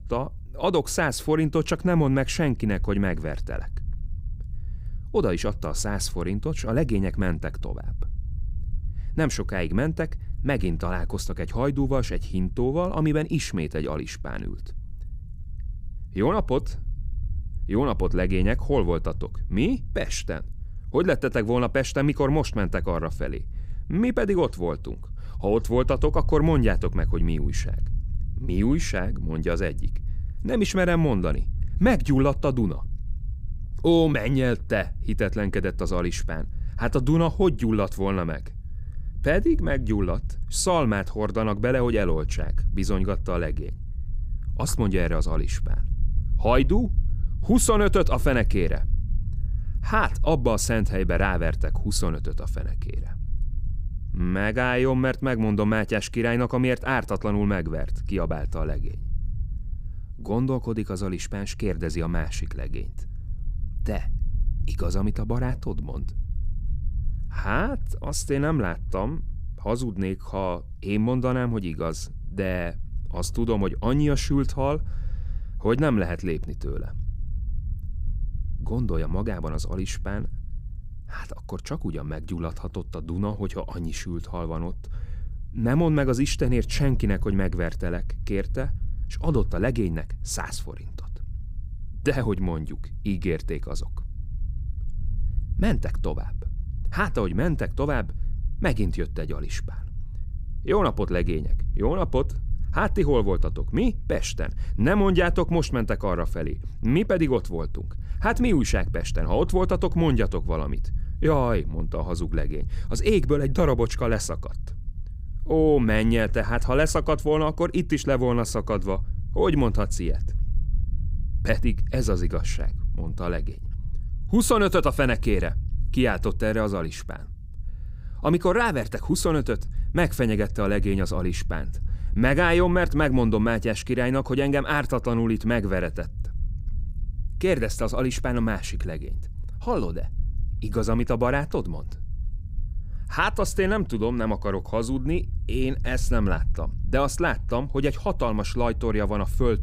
adok száz forintot, csak nem mond meg senkinek, hogy megvertelek. Oda is adta a száz forintot, s a legények mentek tovább. Nem sokáig mentek, megint találkoztak egy hajdúval, s egy hintóval, amiben ismét egy alispán ült. Jó napot! Jó napot, legények, hol voltatok? Mi? Pesten. Hogy lettetek volna Pesten, mikor most mentek arra felé? Mi pedig ott voltunk. Ha ott voltatok, akkor mondjátok meg, hogy mi újság. Mi újság? mondja az egyik. Nem ismerem mondani, meggyulladt a duna. Ó, el te! Hitetlenkedett az alispán, hát a duna, hogy gyulladt volna meg? Pedig meggyulladt, szalmát hordanak bele, hogy eloltsák, bizonygatta a legény. Azt mondja erre az alispán. Hajdu, 25 a fenekére. Hát abba a szent helybe rávertek 25- a fenekére. Megálljon, mert megmondom Mátyás királynak, amiért ártatlanul megvert, kiabálta a legény. Gondolkodik az és kérdezi a másik legényt. Te, igaz, amit a barátod mond? Hát, azt én nem láttam. Hazudnék, ha én mondanám, hogy igaz, de azt tudom, hogy annyi a sült hal, hogy nem lehet lépni tőle. Gondolja magában az alispán, Hát akkor csak ugyan meggyulladhatott a Duna, hogyha annyi sült hal van ott. Ne mondd meg az Istenért senkinek, hogy megvertelek, kérte, és adott a legénynek száz forintot. Dehogy mondjuk, ígérték azok. Mentek tovább. Hát, ahogy mentek tovább, megint jött egy alispán. Jó napot, legények! Jó napot! Hát ti hol voltatok? Mi? Pesten. Ne mondjátok, most mentek arra felé. Mi pedig ott voltunk. Hát mi újság Pesten? Ha ott voltatok, mondjatok valamit. Jaj, mondta a hazug legény, az égből egy darabocska leszakadt. Ó, el tehát ha leszakadt volna, akkor itt is le volna szakadva. Hogy mondhatsz ilyet? Pedig ez az igazság, mondta a legény. 25 a fenekére! kiáltott erre az alispán. Amikor rávertek 25 megfenyegette a legény az alispánt. Megálljon, mert megmondom Mátyás királynak, hogy engem ártatlanul itt megveretett. Kérdezte az alispán a másik legényt. Hallod-e? Igaz, amit a barátod mond? Hát azt én nem tudom, nem akarok hazudni, én ezt nem láttam. De azt láttam, hogy egy hatalmas lajtorja van a